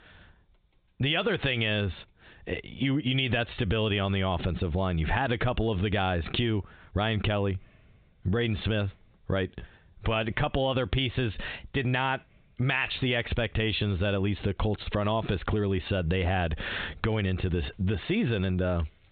The other thing is you you need that stability on the offensive line. You've had a couple of the guys: Q, Ryan Kelly, Braden Smith, right? But a couple other pieces did not. Match the expectations that at least the Colts front office clearly said they had going into this the season. And uh,